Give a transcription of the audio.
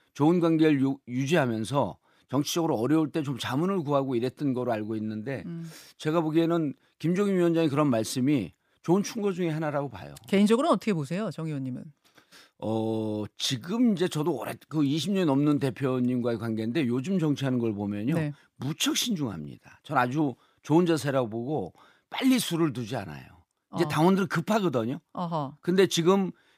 좋은 관계를 유지하면서 정치적으로 어려울 때좀 자문을 구하고 이랬던 걸로 알고 있는데 음. 제가 보기에는 김종인 위원장이 그런 말씀이 좋은 충고 중에 하나라고 봐요. 개인적으로 어떻게 보세요, 정 의원님은? 어, 지금 이제 저도 오랫, 그 20년 넘는 대표님과의 관계인데 요즘 정치하는 걸 보면요. 네. 무척 신중합니다. 전 아주 좋은 자세라고 보고 빨리 수를 두지 않아요. 이제 어. 당원들은 급하거든요. 어허. 근데 지금